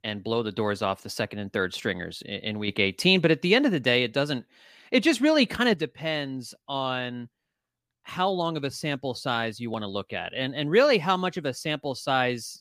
and blow the doors off the second and third stringers in week 18 but at the end of the day it doesn't it just really kind of depends on how long of a sample size you want to look at and and really how much of a sample size